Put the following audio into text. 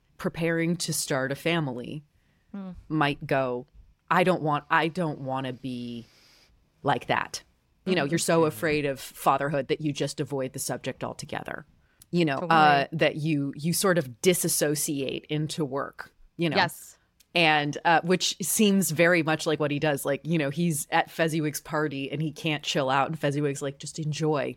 preparing to start a family mm-hmm. might go i don't want i don't want to be like that mm-hmm. you know you're so afraid of fatherhood that you just avoid the subject altogether you know totally. uh, that you you sort of disassociate into work you know yes and uh, which seems very much like what he does. Like you know, he's at Fezziwig's party and he can't chill out. And Fezziwig's like, "Just enjoy,"